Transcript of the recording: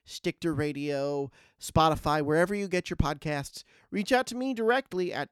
Stick to Radio, Spotify, wherever you get your podcasts. Reach out to me directly at